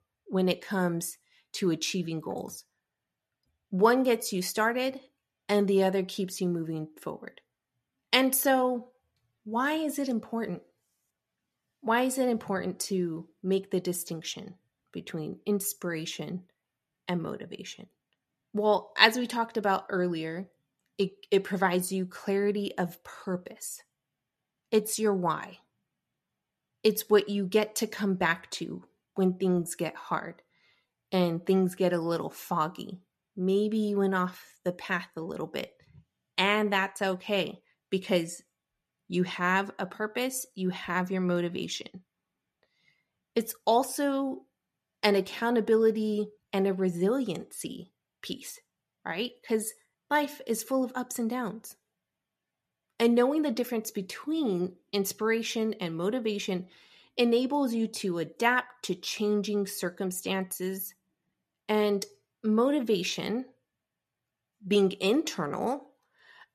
when it comes to achieving goals. One gets you started and the other keeps you moving forward. And so, why is it important? Why is it important to make the distinction between inspiration and motivation? Well, as we talked about earlier. It, it provides you clarity of purpose it's your why it's what you get to come back to when things get hard and things get a little foggy maybe you went off the path a little bit and that's okay because you have a purpose you have your motivation it's also an accountability and a resiliency piece right because Life is full of ups and downs. And knowing the difference between inspiration and motivation enables you to adapt to changing circumstances. And motivation, being internal,